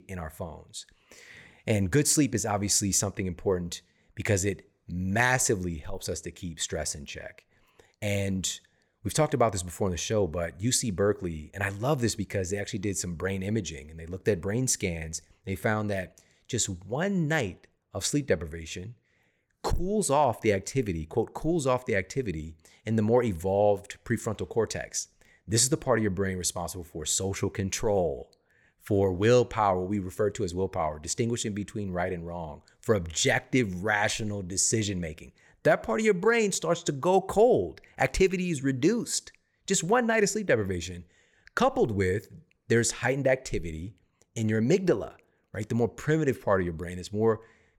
in our phones. And good sleep is obviously something important because it massively helps us to keep stress in check. And we've talked about this before in the show but uc berkeley and i love this because they actually did some brain imaging and they looked at brain scans they found that just one night of sleep deprivation cools off the activity quote cools off the activity in the more evolved prefrontal cortex this is the part of your brain responsible for social control for willpower what we refer to as willpower distinguishing between right and wrong for objective rational decision making that part of your brain starts to go cold. Activity is reduced. Just one night of sleep deprivation, coupled with there's heightened activity in your amygdala, right? The more primitive part of your brain is more